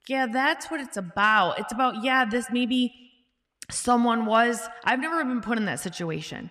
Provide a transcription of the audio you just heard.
Yeah, that's what it's about. It's about, Yeah, this may be. Someone was, I've never been put in that situation